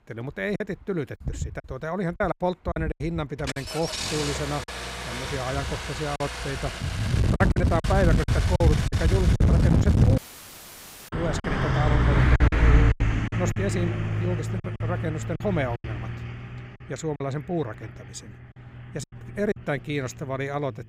mutta ei heti tylytetty sitä. Tuote, olihan täällä polttoaineiden hinnan pitäminen kohtuullisena, tämmöisiä ajankohtaisia aloitteita. Rakennetaan päiväkodit ja koulut sekä julkiset rakennukset puusta. Tässä lueskelin niin tätä aloitetta. Se nosti esiin julkisten rakennusten home-ongelmat ja suomalaisen puurakentamisen. Ja sitten erittäin kiinnostava oli aloite